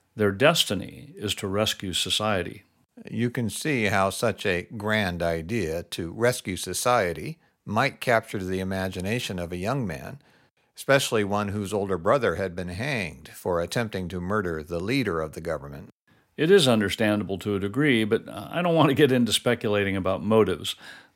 Their destiny is to rescue society. You can see how such a grand idea to rescue society. Might capture the imagination of a young man, especially one whose older brother had been hanged for attempting to murder the leader of the government. It is understandable to a degree, but I don't want to get into speculating about motives.